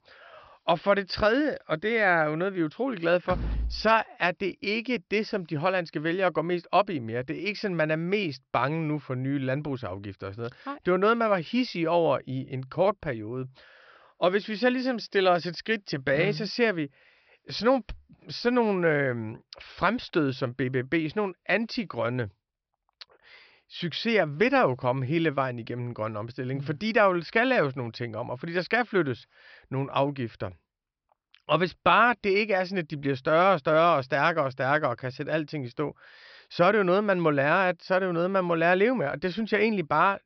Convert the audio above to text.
Og for det tredje, og det er jo noget, vi er utrolig glade for, så er det ikke det, som de hollandske vælgere går mest op i mere. Det er ikke sådan, man er mest bange nu for nye landbrugsafgifter og sådan noget. Hej. Det var noget, man var hissig over i en kort periode. Og hvis vi så ligesom stiller os et skridt tilbage, mm. så ser vi sådan nogle, sådan nogle øh, fremstød som BBB, sådan nogle antigrønne, succeser vil der jo komme hele vejen igennem den grønne omstilling, fordi der jo skal laves nogle ting om, og fordi der skal flyttes nogle afgifter. Og hvis bare det ikke er sådan, at de bliver større og større og stærkere og stærkere og kan sætte alting i stå, så er det jo noget, man må lære at, så er det jo noget, man må lære at leve med. Og det synes jeg egentlig bare,